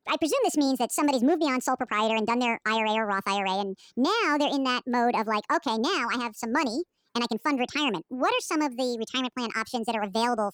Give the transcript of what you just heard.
I presume this means that somebody's moved beyond sole proprietor and done their IRA or Roth IRA, and now they're in that mode of like, okay, now I have some money. And I can fund retirement. What are some of the retirement plan options that are available